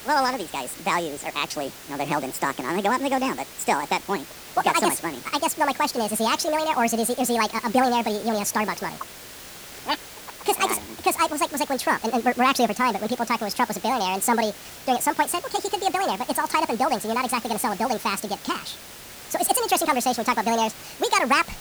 Well, a lot of these guys' values are actually, you know, they're held in stock and on. They go up and they go down, but still, at that point, he's well, got well, I so guess much money. I guess no. Well, my question is: Is he actually a millionaire, or is it is he is he like a billionaire, but he, he only has Starbucks money? Because yeah, I just, because I, I was like, was like when Trump, and, and we're, we're actually over time, but when people were talking, was Trump was a billionaire, and somebody during at some point said, okay, he could be a billionaire, but it's all tied up in buildings, and you're not exactly going to sell a building fast to get cash. So it's, it's an interesting conversation. We talk about billionaires. We got to wrap